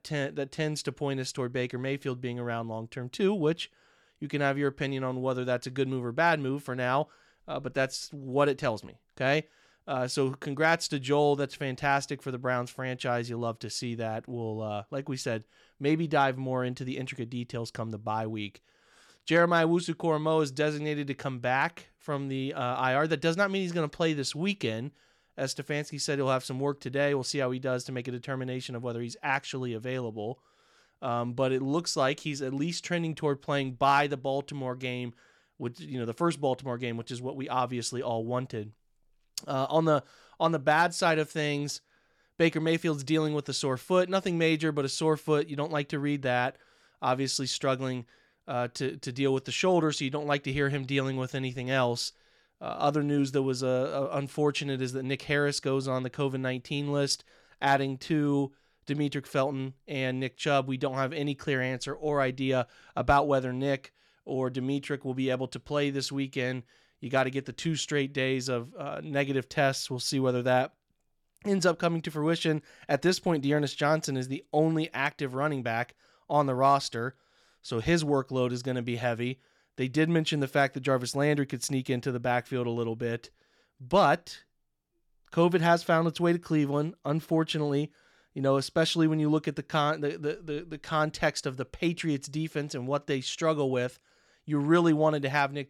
te- that tends to point us toward Baker Mayfield being around long term too which you can have your opinion on whether that's a good move or bad move for now uh, but that's what it tells me okay uh, so, congrats to Joel. That's fantastic for the Browns franchise. You'll love to see that. We'll, uh, like we said, maybe dive more into the intricate details come the bye week. Jeremiah Wusukoromo is designated to come back from the uh, IR. That does not mean he's going to play this weekend. As Stefanski said, he'll have some work today. We'll see how he does to make a determination of whether he's actually available. Um, but it looks like he's at least trending toward playing by the Baltimore game, which, you know, the first Baltimore game, which is what we obviously all wanted. Uh, on the on the bad side of things, Baker Mayfield's dealing with a sore foot. Nothing major, but a sore foot. You don't like to read that. Obviously, struggling uh, to to deal with the shoulder, so you don't like to hear him dealing with anything else. Uh, other news that was uh, unfortunate is that Nick Harris goes on the COVID nineteen list, adding to Demetric Felton and Nick Chubb. We don't have any clear answer or idea about whether Nick or Demetric will be able to play this weekend. You got to get the two straight days of uh, negative tests. We'll see whether that ends up coming to fruition. At this point, Dearness Johnson is the only active running back on the roster. So his workload is going to be heavy. They did mention the fact that Jarvis Landry could sneak into the backfield a little bit. But COVID has found its way to Cleveland. Unfortunately, you know, especially when you look at the con- the, the, the, the context of the Patriots' defense and what they struggle with. You really wanted to have Nick